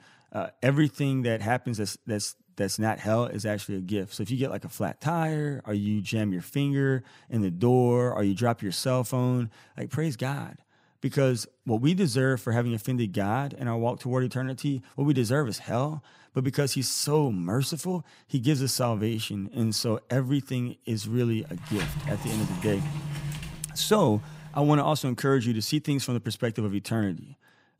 uh, everything that happens that's, that's, that's not hell is actually a gift. So, if you get like a flat tire, or you jam your finger in the door, or you drop your cell phone, like praise God because what we deserve for having offended God and our walk toward eternity what we deserve is hell but because he's so merciful he gives us salvation and so everything is really a gift at the end of the day so i want to also encourage you to see things from the perspective of eternity